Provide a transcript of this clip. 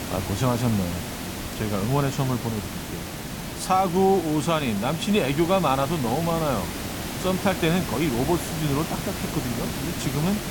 아 고생하셨네. 제가 응원의 썸을 보내드릴게요. 사구 오사님, 남친이 애교가 많아도 너무 많아요. 썸탈 때는 거의 로봇 수준으로 딱딱했거든요. 근데 지금은